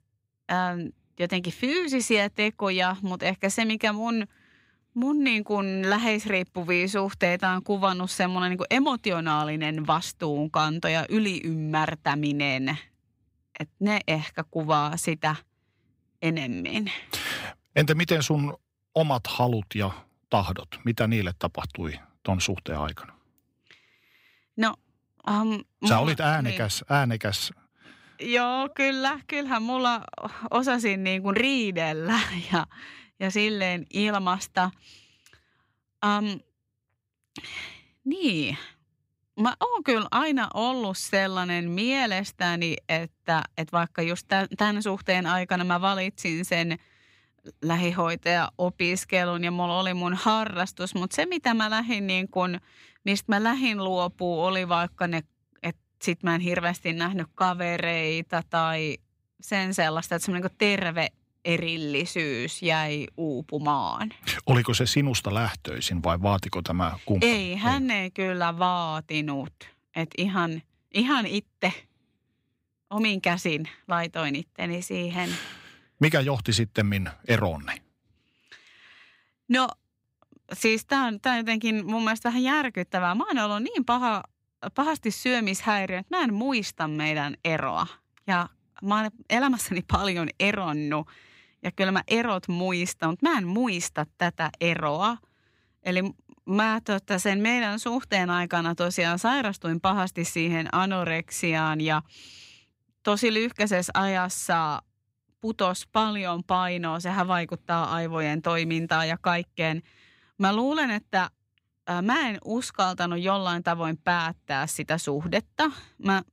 äh, jotenkin fyysisiä tekoja, mutta ehkä se, mikä mun... Mun niin kuin läheisriippuvia suhteita on kuvannut semmoinen niin emotionaalinen vastuunkanto ja yliymmärtäminen, että ne ehkä kuvaa sitä enemmän. Entä miten sun omat halut ja tahdot, mitä niille tapahtui ton suhteen aikana? No… Um, Sä olit äänekäs, niin, äänekäs. Joo, kyllä, kyllähän mulla osasin niin riidellä ja ja silleen ilmasta. Um, niin, mä oon kyllä aina ollut sellainen mielestäni, että, että, vaikka just tämän suhteen aikana mä valitsin sen lähihoitaja-opiskelun ja mulla oli mun harrastus, mutta se mitä mä lähin niin kuin, mistä mä lähdin luopuu oli vaikka ne, että sit mä en hirveästi nähnyt kavereita tai sen sellaista, että semmoinen terve erillisyys jäi uupumaan. Oliko se sinusta lähtöisin vai vaatiko tämä kumppani? Ei, hän niin. ei kyllä vaatinut. Että ihan, ihan itse, omin käsin laitoin itteni siihen. Mikä johti sitten eronne? No, siis tämä on jotenkin mun mielestä vähän järkyttävää. Mä oon ollut niin paha, pahasti syömishäiriö, että mä en muista meidän eroa. Ja mä oon elämässäni paljon eronnut ja kyllä mä erot muistan, mutta mä en muista tätä eroa. Eli mä tota sen meidän suhteen aikana tosiaan sairastuin pahasti siihen anoreksiaan ja tosi lyhkäisessä ajassa putos paljon painoa. Sehän vaikuttaa aivojen toimintaan ja kaikkeen. Mä luulen, että mä en uskaltanut jollain tavoin päättää sitä suhdetta. Mä